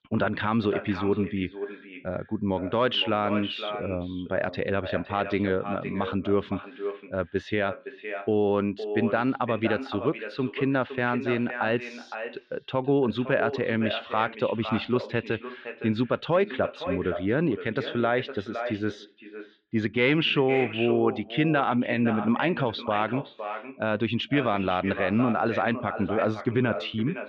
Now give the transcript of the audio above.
Und dann kamen so Episoden wie Guten Morgen, Deutschland. Bei RTL habe ich ein paar Dinge machen dürfen äh, bisher und bin dann aber wieder zurück zum Kinderfernsehen, als Togo und Super RTL mich fragte, ob ich nicht Lust hätte, den Super Toy Club zu moderieren. Ihr kennt das vielleicht, das ist dieses, diese Game Show, wo die Kinder am Ende mit einem Einkaufswagen. Durch den Spielwarenladen rennen und alles einpacken dürfen, also das Gewinnerteam mhm.